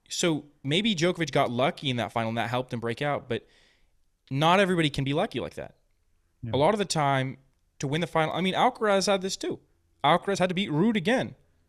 so maybe Djokovic got lucky in that final and that helped him break out, but. Not everybody can be lucky like that. Yeah. A lot of the time, to win the final, I mean, Alcaraz had this too. Alcaraz had to beat Rude again.